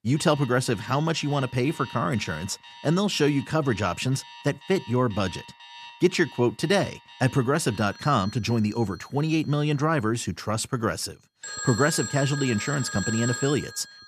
You tell Progressive how much you want to pay for car insurance, and they'll show you coverage options that fit your budget. Get your quote today at progressive.com to join the over 28 million drivers who trust Progressive. Progressive Casualty Insurance Company and Affiliates.